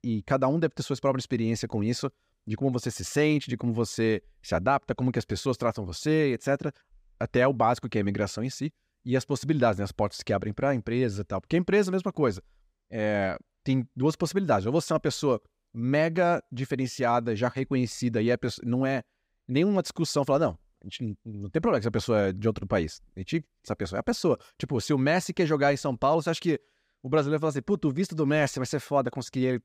e cada um deve ter sua própria experiência com isso, de como você se sente, de como você se adapta, como que as pessoas tratam você, etc. Até o básico que é a imigração em si, e as possibilidades, né? as portas que abrem para a empresa e tal. Porque a empresa é a mesma coisa. É, tem duas possibilidades. Ou você é uma pessoa. Mega diferenciada, já reconhecida, e a pessoa, não é nenhuma discussão falar, não, a gente não, não tem problema que essa pessoa é de outro país. Gente, essa pessoa é a pessoa. Tipo, se o Messi quer jogar em São Paulo, você acha que o brasileiro vai falar assim, puto, o visto do Messi vai ser foda, conseguir ele,